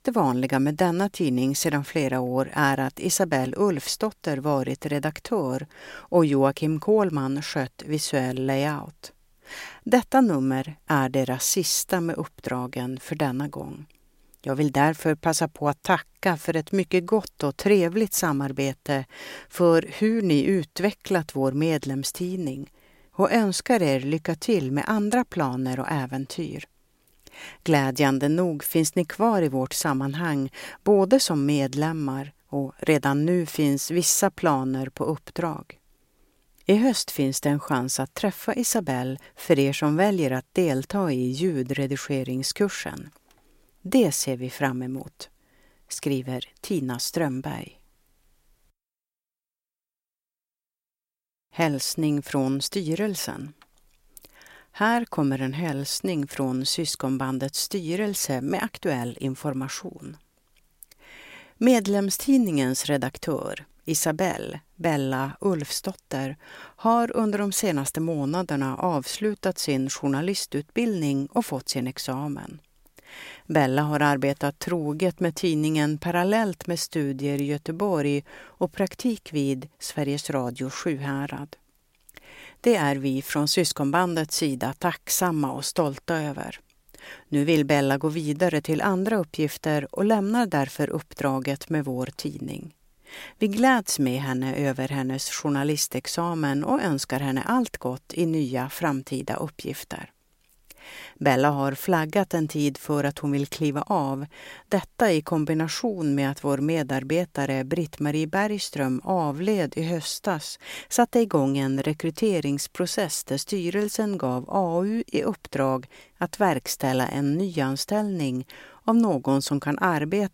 det vanliga med denna tidning sedan flera år är att Isabelle Ulfstotter varit redaktör och Joakim Kohlman skött visuell layout. Detta nummer är deras sista med uppdragen för denna gång. Jag vill därför passa på att tacka för ett mycket gott och trevligt samarbete för hur ni utvecklat vår medlemstidning och önskar er lycka till med andra planer och äventyr. Glädjande nog finns ni kvar i vårt sammanhang, både som medlemmar och redan nu finns vissa planer på uppdrag. I höst finns det en chans att träffa Isabelle för er som väljer att delta i ljudredigeringskursen. Det ser vi fram emot! skriver Tina Strömberg. Hälsning från styrelsen här kommer en hälsning från syskonbandets styrelse med aktuell information. Medlemstidningens redaktör, Isabelle ”Bella” Ulfsdotter har under de senaste månaderna avslutat sin journalistutbildning och fått sin examen. Bella har arbetat troget med tidningen Parallellt med studier i Göteborg och praktik vid Sveriges Radio Sjuhärad. Det är vi från syskonbandets sida tacksamma och stolta över. Nu vill Bella gå vidare till andra uppgifter och lämnar därför uppdraget med vår tidning. Vi gläds med henne över hennes journalistexamen och önskar henne allt gott i nya framtida uppgifter. Bella har flaggat en tid för att hon vill kliva av. Detta i kombination med att vår medarbetare Britt-Marie Bergström avled i höstas satte igång en rekryteringsprocess där styrelsen gav AU i uppdrag att verkställa en nyanställning av någon som kan